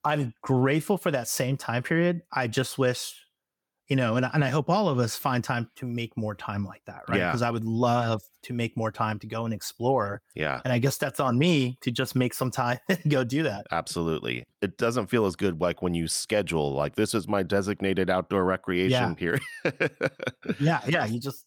I'm grateful for that same time period. I just wish, you know, and, and I hope all of us find time to make more time like that, right? Because yeah. I would love to make more time to go and explore. Yeah. And I guess that's on me to just make some time and go do that. Absolutely. It doesn't feel as good like when you schedule, like this is my designated outdoor recreation yeah. period. yeah. Yeah. You just